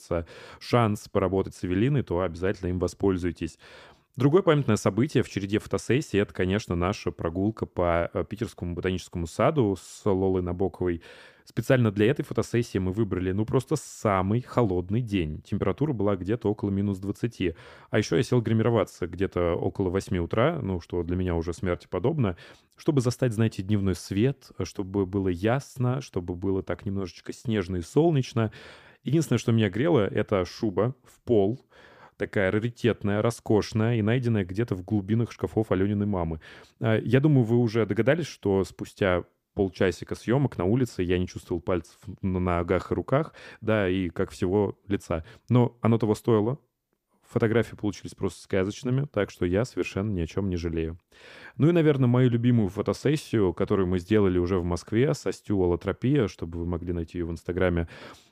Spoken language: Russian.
шанс поработать с Эвелиной, то обязательно им воспользуйтесь. Другое памятное событие в череде фотосессии это, конечно, наша прогулка по питерскому ботаническому саду с Лолой Набоковой. Специально для этой фотосессии мы выбрали, ну, просто самый холодный день. Температура была где-то около минус 20. А еще я сел гримироваться где-то около 8 утра, ну, что для меня уже смерти подобно, чтобы застать, знаете, дневной свет, чтобы было ясно, чтобы было так немножечко снежно и солнечно. Единственное, что меня грело, это шуба в пол, Такая раритетная, роскошная и найденная где-то в глубинах шкафов Алёниной мамы. Я думаю, вы уже догадались, что спустя Полчасика съемок на улице я не чувствовал пальцев на ногах и руках, да, и как всего лица. Но оно того стоило. Фотографии получились просто сказочными, так что я совершенно ни о чем не жалею. Ну и, наверное, мою любимую фотосессию, которую мы сделали уже в Москве со стюалотропия, чтобы вы могли найти ее в инстаграме.